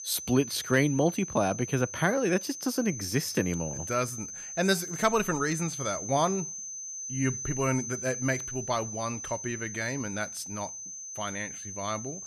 split screen multiplayer because apparently that just doesn't exist anymore it doesn't and there's a couple of different reasons for that one you people only that make people buy one copy of a game and that's not financially viable.